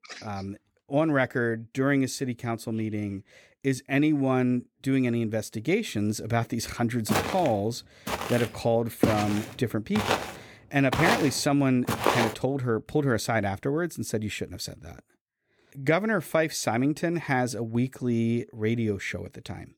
um on record during a city council meeting, is anyone doing any investigations about these hundreds of calls that have called from different people? And apparently, someone kind of told her, pulled her aside afterwards and said, You shouldn't have said that. Governor Fife Symington has a weekly radio show at the time.